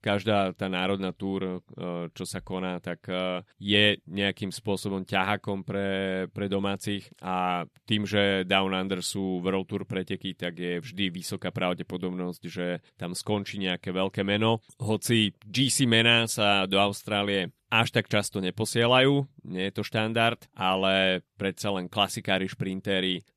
každá tá národná túr, čo sa koná, tak je nejakým spôsobom ťahakom pre, pre domácich a tým, že Down Under sú v Tour preteky, tak je vždy vysoká pravdepodobnosť, že tam skončí nejaké veľké meno. Hoci GC mená sa do Austrálie až tak často neposielajú, nie je to štandard, ale predsa len klasikári, šprintéri,